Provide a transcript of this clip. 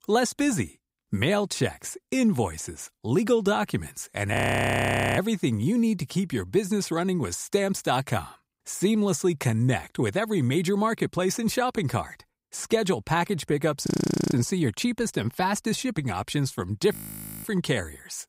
less busy. Mail checks, invoices, legal documents, and everything you need to keep your business running with Stamps.com seamlessly connect with every major marketplace and shopping cart. Schedule package pickups and see your cheapest and fastest shipping options from different carriers.